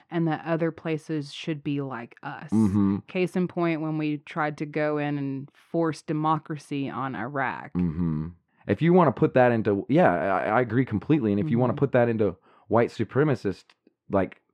and that other places should be like us. Mm-hmm. Case in point, when we tried to go in and force democracy on Iraq. Mm-hmm. If you want to put that into, yeah, I, I agree completely. And if mm-hmm. you want to put that into white supremacist, like.